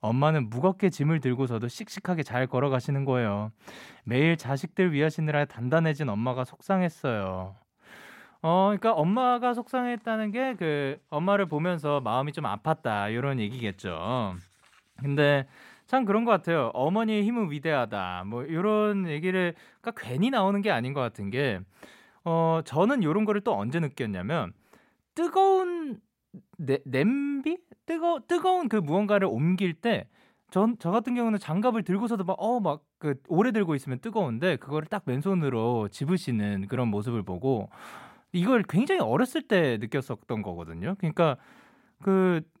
엄마는 무겁게 짐을 들고서도 씩씩하게 잘 걸어가시는 거예요. 매일 자식들 위하시느라 단단해진 엄마가 속상했어요. 어, 그니까, 엄마가 속상했다는 게, 그, 엄마를 보면서 마음이 좀 아팠다. 이런 얘기겠죠. 근데, 참 그런 것 같아요. 어머니의 힘은 위대하다. 뭐, 이런 얘기를, 그 그러니까 괜히 나오는 게 아닌 것 같은 게, 어, 저는 이런 거를 또 언제 느꼈냐면, 뜨거운, 내, 냄비? 뜨거, 뜨거운 그 무언가를 옮길 때, 전, 저 같은 경우는 장갑을 들고서도 막, 어, 막, 그, 오래 들고 있으면 뜨거운데, 그거를 딱 맨손으로 집으시는 그런 모습을 보고, 이걸 굉장히 어렸을 때 느꼈었던 거거든요 그니까 러 그~